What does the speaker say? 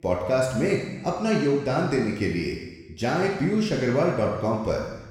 podcast में अपना योगदान देने के लिए जाएं पीयूष अग्रवाल डॉट कॉम पर